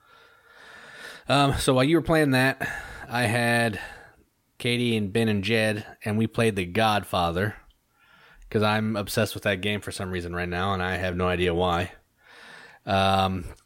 Um, so while you were playing that, I had Katie and Ben and Jed, and we played The Godfather because I'm obsessed with that game for some reason right now, and I have no idea why. Um